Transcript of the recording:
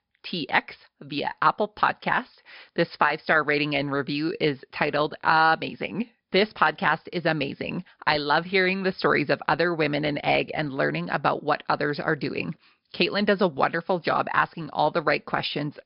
TX via Apple Podcast This five star rating and review is titled Amazing This podcast is amazing I love hearing the stories of other women in egg and learning about what others are doing Caitlin does a wonderful job asking all the right questions